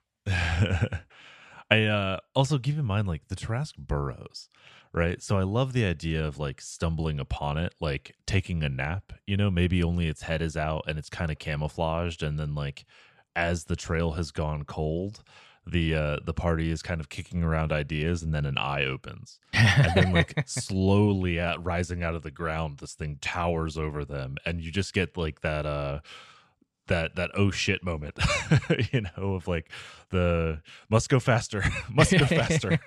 also keep in mind like the Tarask burrows right so i love the idea of like stumbling upon it like taking a nap you know maybe only its head is out and it's kind of camouflaged and then like as the trail has gone cold the, uh, the party is kind of kicking around ideas and then an eye opens and then like slowly at rising out of the ground this thing towers over them and you just get like that uh that that oh shit moment you know of like the must go faster must go faster